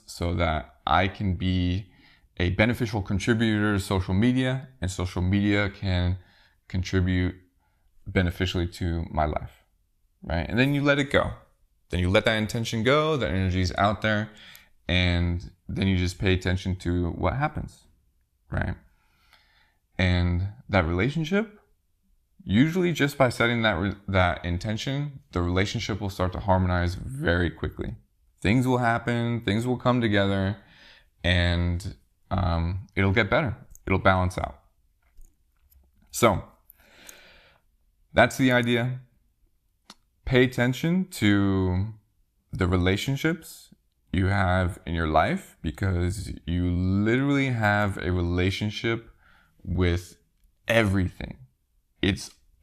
so that I can be. A beneficial contributor to social media and social media can contribute beneficially to my life. Right. And then you let it go. Then you let that intention go. That energy is out there. And then you just pay attention to what happens. Right. And that relationship, usually just by setting that, re- that intention, the relationship will start to harmonize very quickly. Things will happen. Things will come together. And, um, it'll get better. It'll balance out. So that's the idea. Pay attention to the relationships you have in your life because you literally have a relationship with everything. It's